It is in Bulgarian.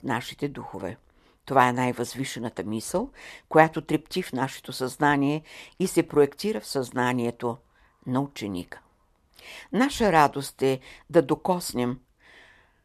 нашите духове. Това е най-възвишената мисъл, която трепти в нашето съзнание и се проектира в съзнанието на ученика. Наша радост е да докоснем